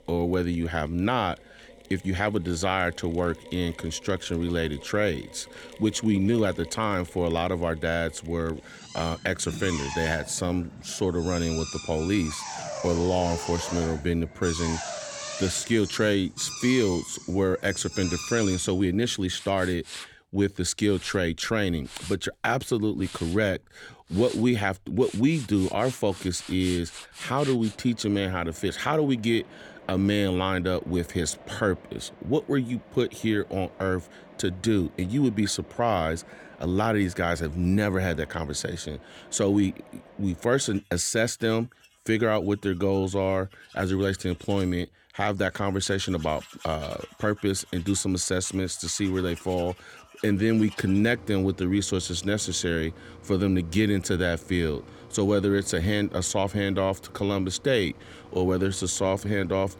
or whether you have not if you have a desire to work in construction related trades which we knew at the time for a lot of our dads were uh, ex-offenders they had some sort of running with the police or the law enforcement or been to prison the skilled trades fields were ex-offender friendly and so we initially started with the skilled trade training but you're absolutely correct what we have, what we do, our focus is: How do we teach a man how to fish? How do we get a man lined up with his purpose? What were you put here on earth to do? And you would be surprised; a lot of these guys have never had that conversation. So we we first assess them, figure out what their goals are as it relates to employment, have that conversation about uh, purpose, and do some assessments to see where they fall. And then we connect them with the resources necessary for them to get into that field. So whether it's a hand, a soft handoff to Columbus State or whether it's a soft handoff